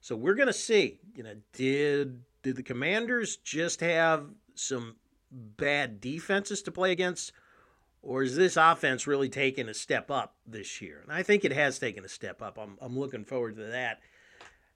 so we're going to see you know did did the commanders just have some bad defenses to play against or is this offense really taking a step up this year and i think it has taken a step up i'm, I'm looking forward to that